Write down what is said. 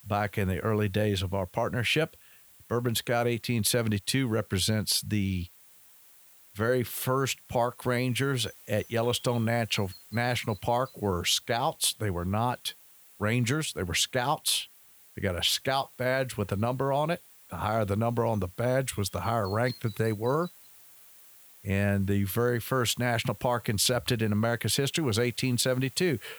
back in the early days of our partnership. Bourbon Scout 1872 represents the very first park rangers at Yellowstone Natural, National Park were scouts. They were not rangers, they were scouts. They got a scout badge with a number on it. The higher the number on the badge was the higher rank that they were. And the very first national park incepted in America's history was 1872.